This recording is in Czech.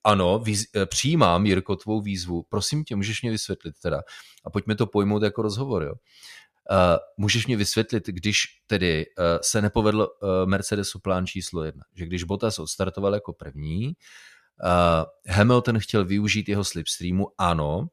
ano, přijímám, Jirko, tvou výzvu. Prosím tě, můžeš mě vysvětlit teda. A pojďme to pojmout jako rozhovor. Jo. Můžeš mě vysvětlit, když tedy se nepovedl Mercedesu plán číslo jedna. Že když Bottas odstartoval jako první, Hamilton chtěl využít jeho slipstreamu, ano,